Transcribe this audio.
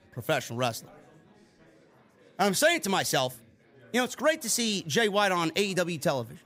professional wrestler. And I'm saying to myself, you know, it's great to see Jay White on AEW